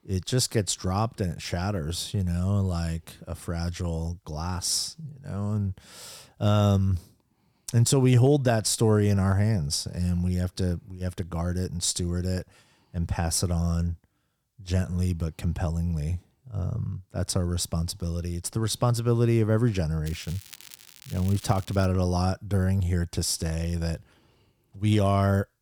it just gets dropped and it shatters, you know, like a fragile glass, you know, and um and so we hold that story in our hands and we have to we have to guard it and steward it and pass it on. Gently but compellingly, um, that's our responsibility, it's the responsibility of every generation, and you know, we've talked about it a lot during Here to Stay that we are